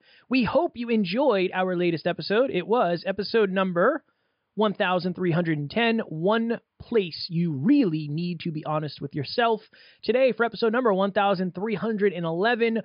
we hope you enjoyed our latest episode it was episode number 1310 one place you really need to be honest with yourself today for episode number 1311